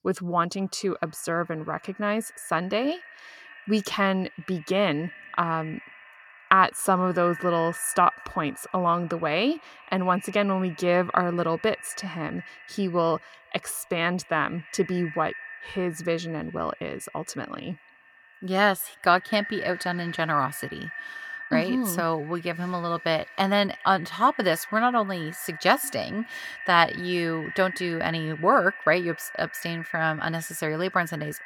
with wanting to observe and recognize Sunday, we can begin um, at some of those little stop points along the way. And once again, when we give our little bits to Him, He will expand them to be what His vision and will is ultimately. Yes, God can't be outdone in generosity. Right. Mm-hmm. So we give him a little bit. And then on top of this, we're not only suggesting that you don't do any work, right? You abstain from unnecessary labor on Sundays.